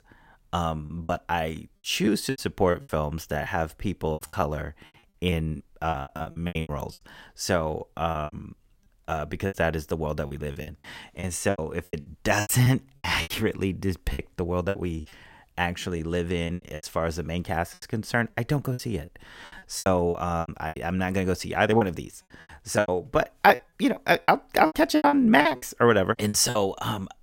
um, but I choose to support films that have people of color in uh, uh, main roles. So, um, uh, because that is the world that we live in, and so if it doesn't accurately depict the world that we actually live in as far as the main cast is concerned i don't go see it so um, i am not gonna go see either one of these so but i you know I, I'll, I'll catch it on max or whatever and so um,